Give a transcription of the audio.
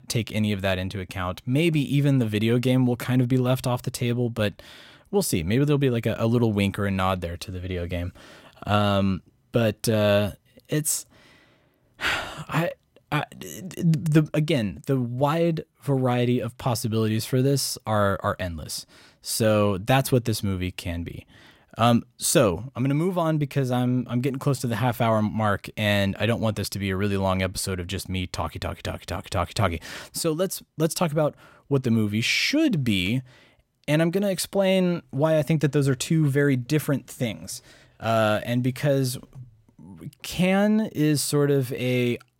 take any of that into account. Maybe even the video game will kind of be left off the table, but we'll see. Maybe there'll be like a, a little wink or a nod there to the video game. Um, but uh, it's I, I, the, again, the wide variety of possibilities for this are are endless. So that's what this movie can be. Um, so I'm gonna move on because I'm I'm getting close to the half hour mark and I don't want this to be a really long episode of just me talkie, talky talkie, talkie, talky talky. So let's let's talk about what the movie should be, and I'm gonna explain why I think that those are two very different things. Uh, and because can is sort of a